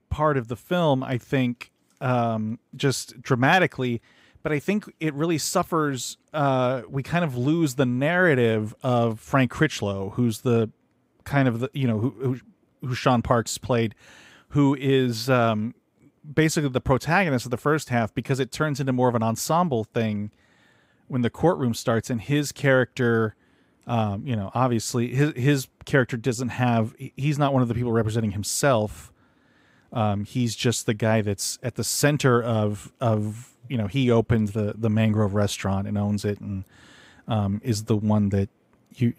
part of the film, I think. Um, just dramatically, but I think it really suffers. Uh, we kind of lose the narrative of Frank critchlow who's the kind of the you know who who, who Sean Parks played, who is um. Basically, the protagonist of the first half, because it turns into more of an ensemble thing when the courtroom starts, and his character, um, you know, obviously his his character doesn't have. He's not one of the people representing himself. Um, he's just the guy that's at the center of of you know. He opens the the mangrove restaurant and owns it, and um, is the one that you,